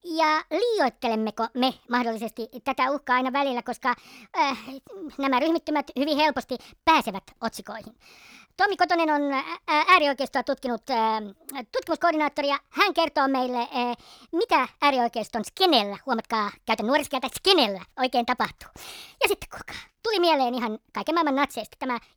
ja liioittelemmeko me mahdollisesti tätä uhkaa aina välillä, koska ää, nämä ryhmittymät hyvin helposti pääsevät otsikoihin. Tommi Kotonen on äärioikeistoa tutkinut ää, tutkimuskoordinaattori ja hän kertoo meille, ää, mitä äärioikeiston skenellä, huomatkaa, käytän nuoriskieltä, skenellä oikein tapahtuu. Ja sitten kun tuli mieleen ihan kaiken maailman natseista tämä